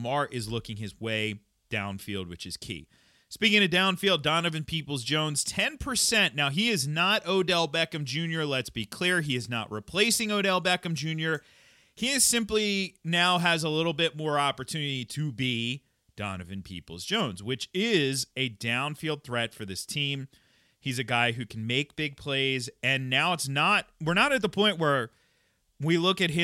is looking his way downfield, which is key. Speaking of downfield, Donovan Peoples Jones, 10%. Now he is not Odell Beckham Jr. Let's be clear. He is not replacing Odell Beckham Jr. He is simply now has a little bit more opportunity to be Donovan Peoples Jones, which is a downfield threat for this team he's a guy who can make big plays and now it's not we're not at the point where we look at